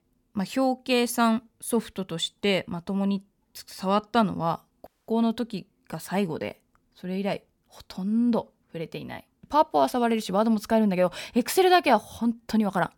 、まあ、表計算ソフトとしてまともに触ったのは高校の時が最後でそれ以来ほとんど触れていないパーポは触れるしワードも使えるんだけど Excel だけは本当にわからん